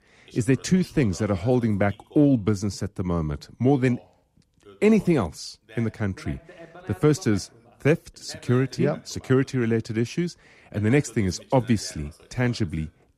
is there are two things that are holding back all business at the moment more than anything else in the country. The first is. Theft, security, yep. security related issues. And the next thing is obviously, tangibly,